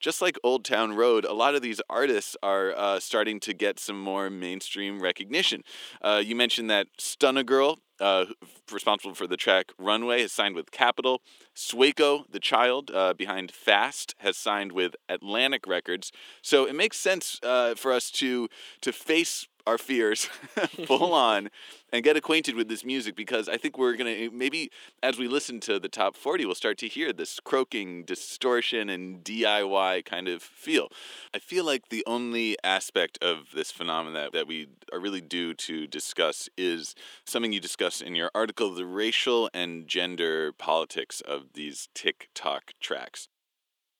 just like Old Town Road, a lot of these artists are uh, starting to get some more mainstream recognition. Uh, you mentioned that Stun a Girl, uh, responsible for the track Runway, has signed with Capital. Swaco, the child uh, behind Fast, has signed with Atlantic Records. So it makes sense uh, for us to, to face. Our fears, full on, and get acquainted with this music because I think we're going to maybe, as we listen to the top 40, we'll start to hear this croaking, distortion, and DIY kind of feel. I feel like the only aspect of this phenomenon that, that we are really due to discuss is something you discuss in your article the racial and gender politics of these TikTok tracks.